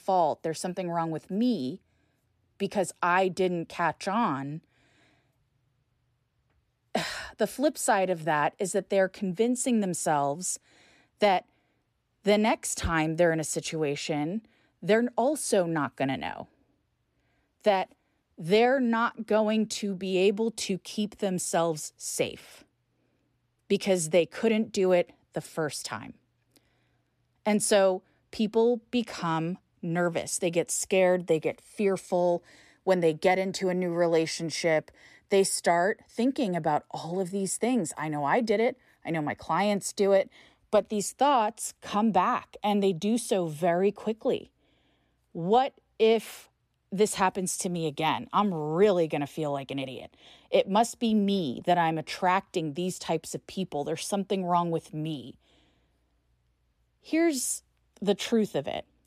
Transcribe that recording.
fault, there's something wrong with me because I didn't catch on. the flip side of that is that they're convincing themselves that the next time they're in a situation, they're also not going to know, that they're not going to be able to keep themselves safe because they couldn't do it the first time. And so people become nervous. They get scared. They get fearful when they get into a new relationship. They start thinking about all of these things. I know I did it. I know my clients do it. But these thoughts come back and they do so very quickly. What if this happens to me again? I'm really going to feel like an idiot. It must be me that I'm attracting these types of people. There's something wrong with me. Here's the truth of it.